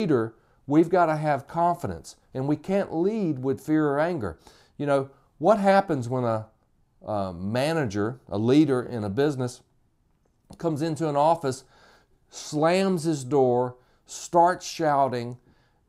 we've got to have confidence and we can't lead with fear or anger. You know, what happens when a, a manager, a leader in a business, comes into an office, slams his door, starts shouting,